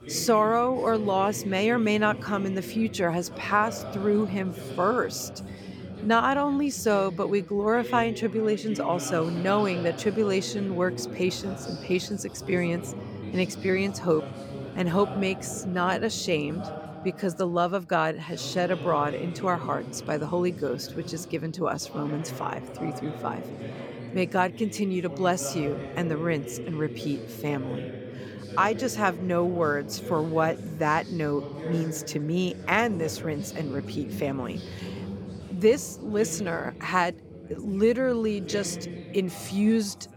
sorrow or loss may or may not come in the future has passed through him first. Not only so, but we glorify in tribulations also, knowing that tribulation works patience and patience experience and experience hope. And hope makes not ashamed because the love of God has shed abroad into our hearts by the Holy Ghost, which is given to us Romans 5 3 through 5. May God continue to bless you and the rinse and repeat family. I just have no words for what that note means to me and this rinse and repeat family. This listener had literally just infused